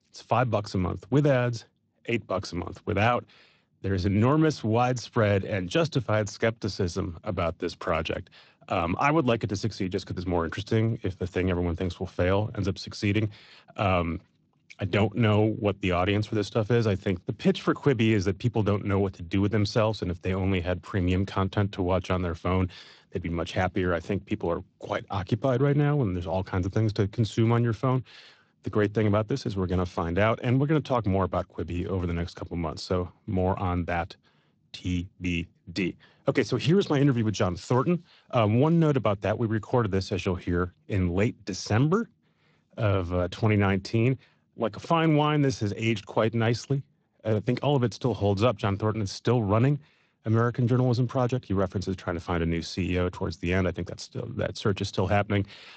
It's five bucks a month with ads, eight bucks a month without. There is enormous, widespread, and justified skepticism about this project. Um, I would like it to succeed just because it's more interesting if the thing everyone thinks will fail ends up succeeding. Um, I don't know what the audience for this stuff is. I think the pitch for Quibi is that people don't know what to do with themselves, and if they only had premium content to watch on their phone. They'd be much happier. I think people are quite occupied right now, and there's all kinds of things to consume on your phone. The great thing about this is we're going to find out, and we're going to talk more about Quibi over the next couple of months. So, more on that TBD. Okay, so here's my interview with John Thornton. Um, one note about that we recorded this, as you'll hear, in late December of uh, 2019. Like a fine wine, this has aged quite nicely. I think all of it still holds up. John Thornton is still running. American Journalism Project. He references trying to find a new CEO towards the end. I think that's still, that search is still happening.